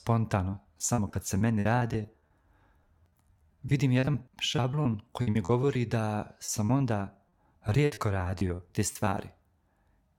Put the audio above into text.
samo kad se meni rade, vidim jedan šablon koji mi govori da sam onda rijetko radio te stvari.